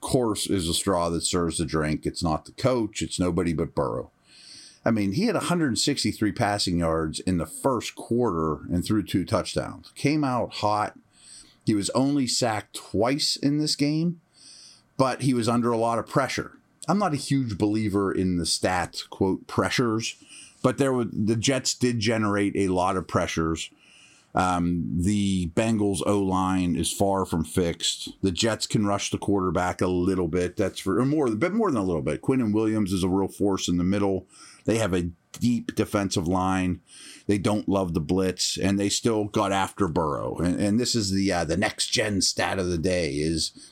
course is a straw that serves the drink it's not the coach it's nobody but burrow I mean, he had 163 passing yards in the first quarter and threw two touchdowns. Came out hot. He was only sacked twice in this game, but he was under a lot of pressure. I'm not a huge believer in the stat quote pressures, but there were the Jets did generate a lot of pressures. Um, the Bengals O line is far from fixed. The Jets can rush the quarterback a little bit. That's for or more, bit more than a little bit. Quinn and Williams is a real force in the middle. They have a deep defensive line. They don't love the blitz, and they still got after Burrow. And, and this is the uh, the next gen stat of the day: is